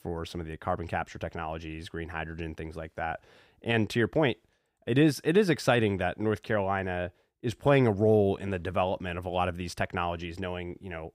for some of the carbon capture technologies, green hydrogen, things like that. And to your point, it is it is exciting that North Carolina is playing a role in the development of a lot of these technologies, knowing you know